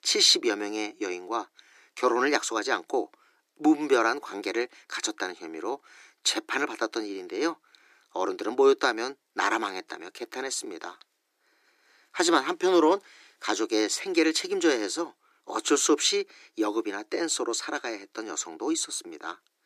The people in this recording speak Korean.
(70여 명의) 여인과 결혼을 약속하지 않고 문별한 관계를 가졌다는 혐의로 재판을 받았던 일인데요. 어른들은 모였다면 나라 망했다며 개탄했습니다. 하지만 한편으론 가족의 생계를 책임져야 해서 어쩔 수 없이 여급이나 댄서로 살아가야 했던 여성도 있었습니다.